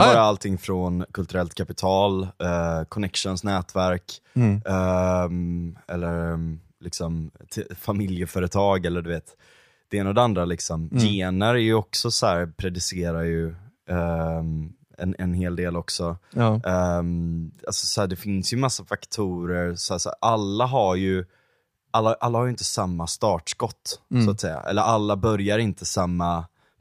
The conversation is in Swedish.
Nej. vara allting från kulturellt kapital, eh, connections, nätverk, mm. eh, Eller liksom, t- familjeföretag, eller, du vet, det ena och det andra. Liksom. Mm. Gener är ju också, predicerar ju Um, en, en hel del också. Ja. Um, alltså så här, det finns ju massa faktorer, så här, så här, alla har ju Alla, alla har ju inte samma startskott, mm. Så att säga, eller alla börjar inte samma,